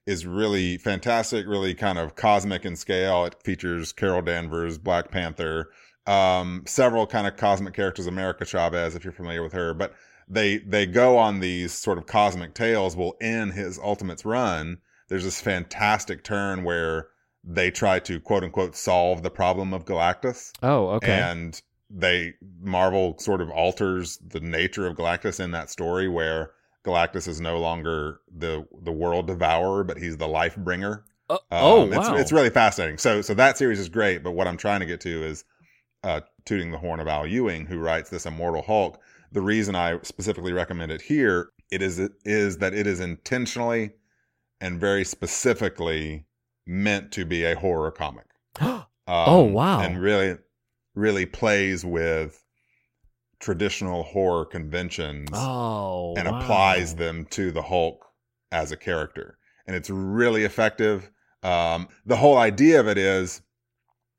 is really fantastic, really kind of cosmic in scale. It features Carol Danvers, Black Panther. Um, several kind of cosmic characters America Chavez if you're familiar with her but they they go on these sort of cosmic tales Well, in his Ultimates run there's this fantastic turn where they try to quote unquote solve the problem of Galactus. Oh, okay. And they Marvel sort of alters the nature of Galactus in that story where Galactus is no longer the the world devourer but he's the life bringer. Uh, um, oh, wow. It's, it's really fascinating. So so that series is great but what I'm trying to get to is uh Tooting the Horn of Al Ewing, who writes this Immortal Hulk. The reason I specifically recommend it here, it is, it is that it is intentionally and very specifically meant to be a horror comic. Um, oh wow. And really really plays with traditional horror conventions. Oh, and wow. applies them to the Hulk as a character. And it's really effective. Um, the whole idea of it is